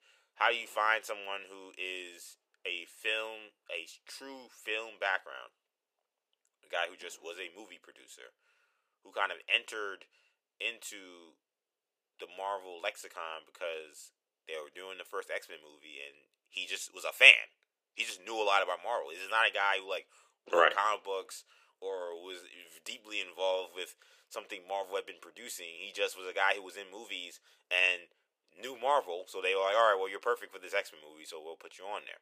how do you find someone who is a film a true film background a guy who just was a movie producer, who kind of entered into the Marvel lexicon because they were doing the first X Men movie, and he just was a fan. He just knew a lot about Marvel. He's not a guy who like read right. comic books or was deeply involved with something Marvel had been producing. He just was a guy who was in movies and knew Marvel. So they were like, "All right, well, you're perfect for this X Men movie, so we'll put you on